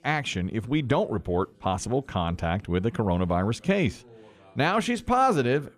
action if we don't report possible contact with a coronavirus case. Now she's positive.